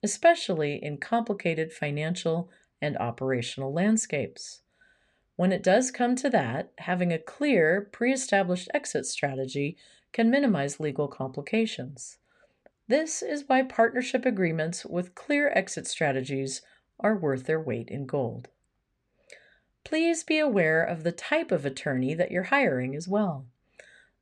especially in complicated financial and operational landscapes. When it does come to that, having a clear, pre established exit strategy can minimize legal complications. This is why partnership agreements with clear exit strategies are worth their weight in gold. Please be aware of the type of attorney that you're hiring as well.